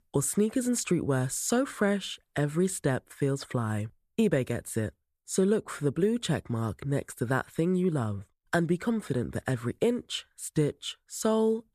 or sneakers and streetwear so fresh every step feels fly. eBay gets it. So look for the blue checkmark next to that thing you love and be confident that every inch, stitch, sole